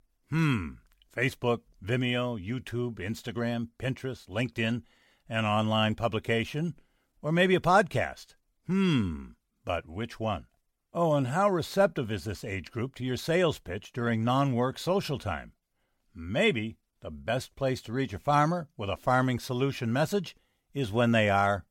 Hmm. Facebook, Vimeo, YouTube, Instagram, Pinterest, LinkedIn. An online publication, or maybe a podcast. Hmm, but which one? Oh, and how receptive is this age group to your sales pitch during non work social time? Maybe the best place to reach a farmer with a farming solution message is when they are,